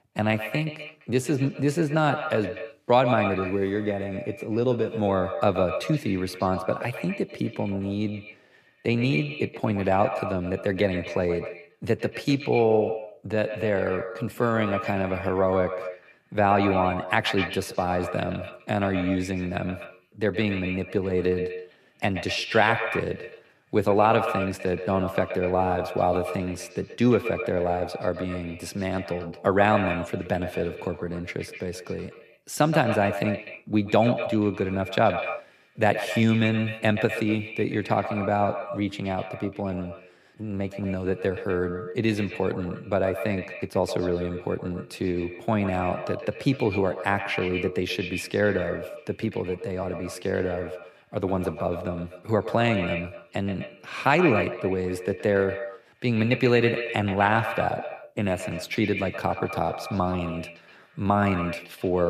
And I think this is this is not as Broad-minded is where you're getting. It's a little bit more of a toothy response, but I think that people need they need it pointed out to them that they're getting played. That the people that they're conferring a kind of a heroic value on actually despise them and are using them. They're being manipulated and distracted with a lot of things that don't affect their lives, while the things that do affect their lives are being dismantled around them for the benefit of corporate interest, basically. Sometimes I think we don't do a good enough job. That human empathy that you're talking about, reaching out to people and making them know that they're heard, it is important. But I think it's also really important to point out that the people who are actually that they should be scared of, the people that they ought to be scared of, are the ones above them who are playing them and highlight the ways that they're being manipulated and laughed at, in essence, treated like copper tops, mined. Mind for